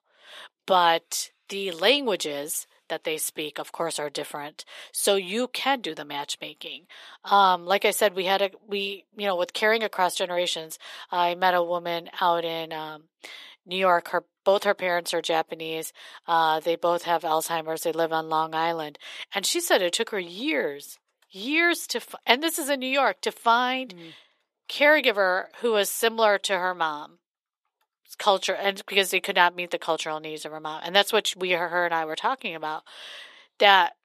but the languages that they speak, of course, are different. So you can do the matchmaking. Um, like I said, we had a we, you know, with caring across generations. Uh, I met a woman out in um, New York. Her both her parents are Japanese. Uh, they both have Alzheimer's. They live on Long Island, and she said it took her years, years to, f- and this is in New York to find mm. caregiver who is similar to her mom. Culture and because they could not meet the cultural needs of Vermont, and that's what we, her, and I were talking about. That